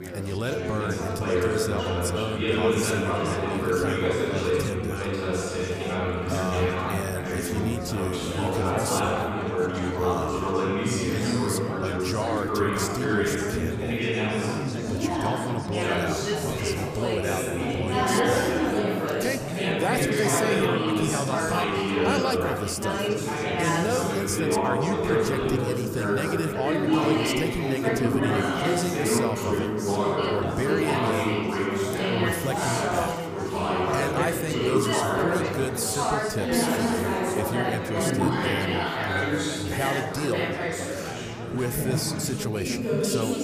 and you let it burn until it goes out on its own but obviously you don't want to leave the candle unattended um and if you need to you can also um use a jar to extinguish the candle but you don't want to blow it out because if you blow it out you'll blow your spell away okay that's what they say here at wikihow.com i like all this stuff in no instance are you projecting anything negative all you're doing is taking negativity and cleansing yourself of it or burying it or reflecting it back and I think those are some pretty good simple tips for you if you're interested in you know how to deal with this situation. So